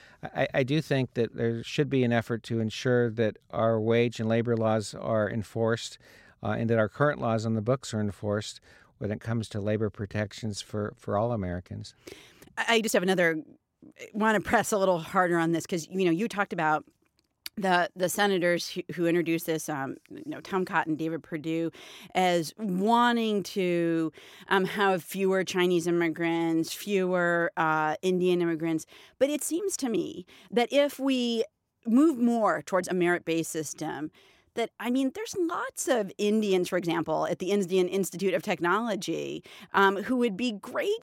I, I do think that there should be an effort to ensure that our wage and labor laws are enforced uh, and that our current laws on the books are enforced when it comes to labor protections for, for all Americans. I just have another, want to press a little harder on this because you know, you talked about. The senators who introduced this, um, you know Tom Cotton, David Perdue, as wanting to um, have fewer Chinese immigrants, fewer uh, Indian immigrants, but it seems to me that if we move more towards a merit based system that i mean there's lots of indians for example at the indian institute of technology um, who would be great